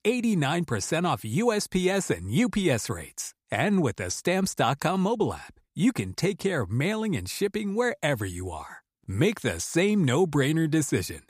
89% off USPS and UPS rates. And with the stamps.com mobile app, you can take care of mailing and shipping wherever you are. Make the same no-brainer decision